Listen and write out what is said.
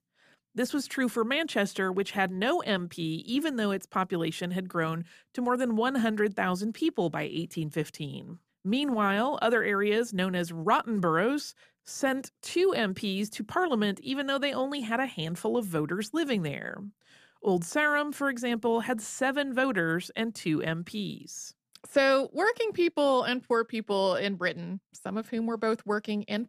This was true for Manchester, which had no MP, even though its population had grown to more than 100,000 people by 1815. Meanwhile, other areas known as rotten boroughs sent two MPs to Parliament, even though they only had a handful of voters living there. Old Sarum, for example, had seven voters and two MPs. So, working people and poor people in Britain, some of whom were both working and